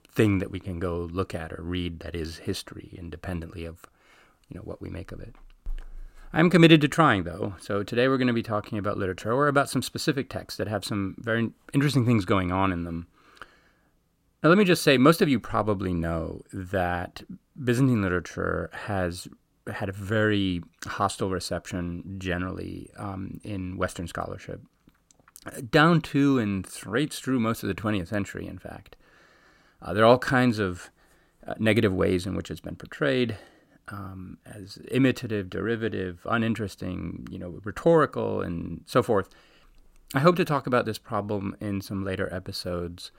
thing that we can go look at or read that is history independently of you know what we make of it i'm committed to trying though so today we're going to be talking about literature or about some specific texts that have some very interesting things going on in them now let me just say most of you probably know that byzantine literature has had a very hostile reception generally um, in western scholarship down to and straight through most of the 20th century in fact uh, there are all kinds of uh, negative ways in which it's been portrayed um, as imitative derivative uninteresting you know rhetorical and so forth i hope to talk about this problem in some later episodes